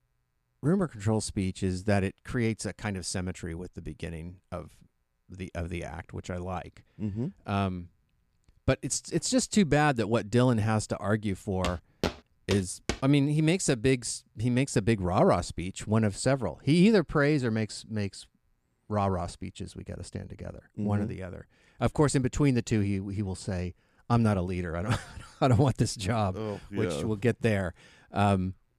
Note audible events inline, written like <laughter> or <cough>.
rumor control speech is that it creates a kind of symmetry with the beginning of the of the act, which I like. Mm-hmm. Um, but it's it's just too bad that what Dylan has to argue for is. I mean, he makes a big he makes a big rah-rah speech, one of several. He either prays or makes makes rah-rah speeches. We got to stand together, mm-hmm. one or the other. Of course, in between the two, he he will say, "I'm not a leader. I don't <laughs> I don't want this job," oh, yeah. which we'll get there. Um,